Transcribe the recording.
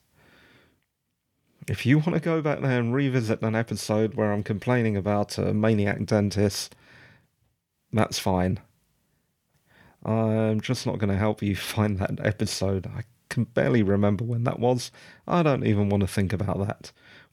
If you want to go back there and revisit an episode where I'm complaining about a maniac dentist, that's fine. I'm just not going to help you find that episode. I can barely remember when that was. I don't even want to think about that.